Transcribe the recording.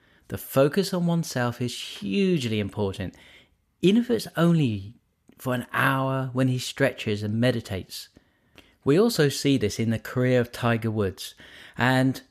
The focus on oneself is hugely important, even if it's only for an hour when he stretches and meditates. We also see this in the career of Tiger Woods. And